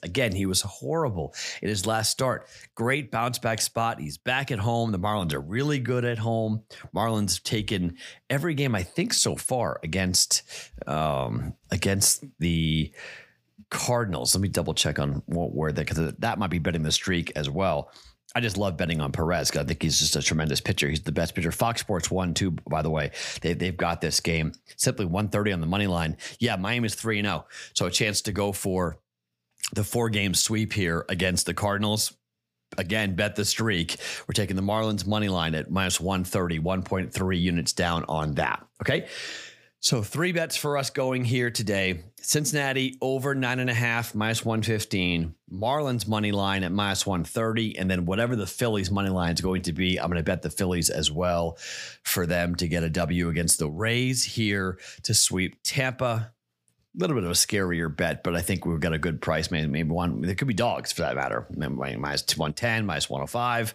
Again, he was horrible in his last start. Great bounce back spot. He's back at home. The Marlins are really good at home. Marlins have taken every game, I think, so far, against um, against the Cardinals. Let me double check on what word that because that might be betting the streak as well. I just love betting on Perez. I think he's just a tremendous pitcher. He's the best pitcher. Fox Sports won, too, by the way. They, they've got this game. Simply 130 on the money line. Yeah, Miami is 3 0. So a chance to go for the four game sweep here against the Cardinals. Again, bet the streak. We're taking the Marlins' money line at minus 130, 1.3 units down on that. Okay. So three bets for us going here today. Cincinnati over nine and a half, minus one fifteen. Marlin's money line at minus one thirty. And then whatever the Phillies money line is going to be, I'm gonna bet the Phillies as well for them to get a W against the Rays here to sweep Tampa. A little bit of a scarier bet, but I think we've got a good price. Maybe maybe one it could be dogs for that matter. Maybe minus 110, minus 105,